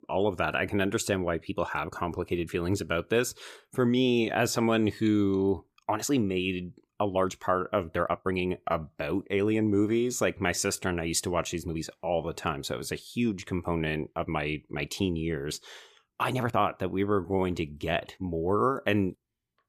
all of that. I can understand why people have complicated feelings about this for me, as someone who honestly made a large part of their upbringing about alien movies, like my sister and I used to watch these movies all the time, so it was a huge component of my my teen years. I never thought that we were going to get more. And